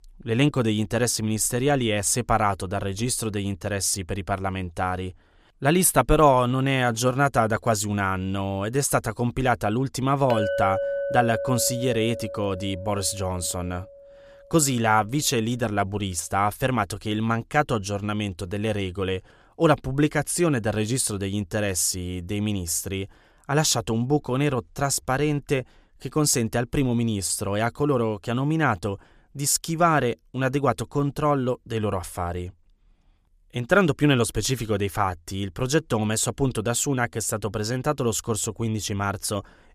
l'elenco degli interessi ministeriali è separato dal registro degli interessi per i parlamentari. La lista però non è aggiornata da quasi un anno ed è stata compilata l'ultima volta dal consigliere etico di Boris Johnson. Così la vice leader laburista ha affermato che il mancato aggiornamento delle regole o la pubblicazione del registro degli interessi dei ministri ha lasciato un buco nero trasparente che consente al primo ministro e a coloro che ha nominato di schivare un adeguato controllo dei loro affari. Entrando più nello specifico dei fatti, il progetto messo a punto da SUNAC è stato presentato lo scorso 15 marzo